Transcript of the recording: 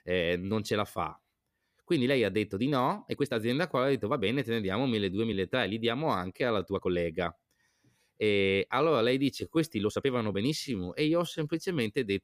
eh, non ce la fa. Quindi lei ha detto di no. E questa azienda ha detto va bene, te ne diamo 1.200, 1.300, li diamo anche alla tua collega. E allora lei dice: Questi lo sapevano benissimo e io ho semplicemente